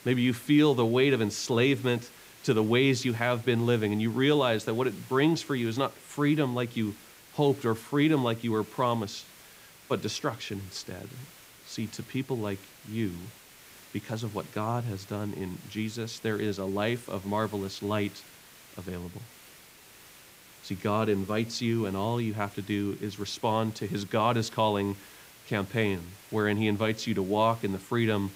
Maybe you feel the weight of enslavement to the ways you have been living, and you realize that what it brings for you is not freedom like you hoped or freedom like you were promised, but destruction instead. See, to people like you, because of what God has done in Jesus, there is a life of marvelous light available. See, God invites you, and all you have to do is respond to his God is calling campaign, wherein he invites you to walk in the freedom